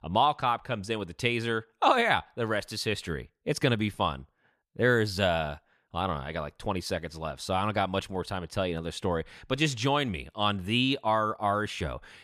a mall cop comes in with a taser oh yeah the rest is history it's gonna be fun there's uh I don't know. I got like twenty seconds left, so I don't got much more time to tell you another story. But just join me on the RR show.